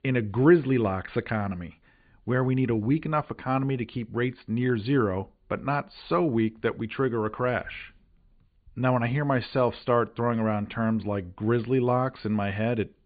in a grizzly locks economy where we need a weak enough economy to keep rates near zero but not so weak that we trigger a crash now when i hear myself start throwing around terms like grizzly locks in my head it